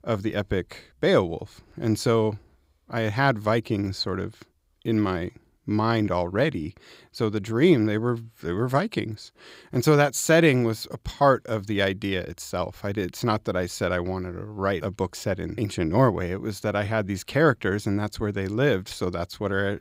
of the epic Beowulf. And so I had Vikings sort of in my mind already so the dream they were they were vikings and so that setting was a part of the idea itself I did, it's not that i said i wanted to write a book set in ancient norway it was that i had these characters and that's where they lived so that's what I,